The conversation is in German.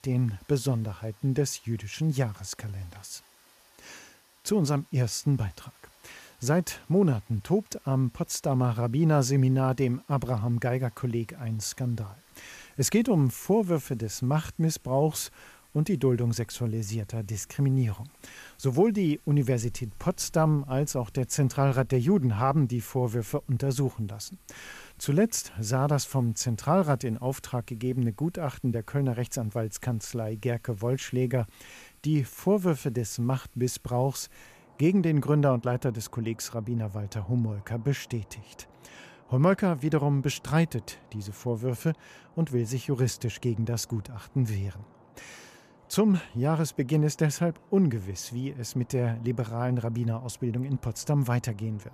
den Besonderheiten des jüdischen Jahreskalenders. Zu unserem ersten Beitrag. Seit Monaten tobt am Potsdamer Rabbinerseminar dem Abraham-Geiger-Kolleg ein Skandal. Es geht um Vorwürfe des Machtmissbrauchs. Und die Duldung sexualisierter Diskriminierung. Sowohl die Universität Potsdam als auch der Zentralrat der Juden haben die Vorwürfe untersuchen lassen. Zuletzt sah das vom Zentralrat in Auftrag gegebene Gutachten der Kölner Rechtsanwaltskanzlei Gerke Wollschläger die Vorwürfe des Machtmissbrauchs gegen den Gründer und Leiter des Kollegs Rabbiner Walter Homolka bestätigt. Homolka wiederum bestreitet diese Vorwürfe und will sich juristisch gegen das Gutachten wehren. Zum Jahresbeginn ist deshalb ungewiss, wie es mit der liberalen Rabbinerausbildung in Potsdam weitergehen